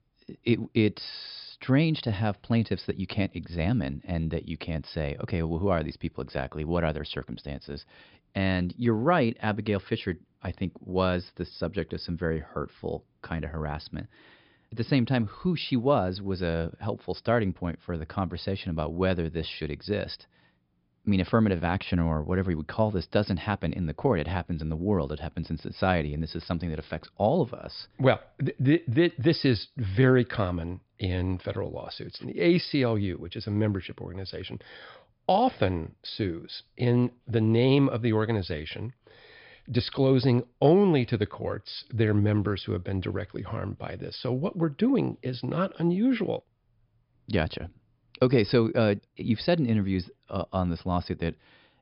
it, it's strange to have plaintiffs that you can't examine and that you can't say, okay, well, who are these people exactly? What are their circumstances? And you're right, Abigail Fisher, I think, was the subject of some very hurtful kind of harassment. At the same time, who she was was a helpful starting point for the conversation about whether this should exist. I mean, affirmative action or whatever you would call this doesn't happen in the court, it happens in the world, it happens in society, and this is something that affects all of us. Well, th- th- th- this is very common in federal lawsuits. And the ACLU, which is a membership organization, Often sues in the name of the organization, disclosing only to the courts their members who have been directly harmed by this. So, what we're doing is not unusual. Gotcha. Okay, so uh, you've said in interviews uh, on this lawsuit that